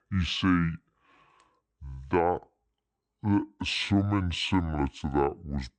you see that something similar to that was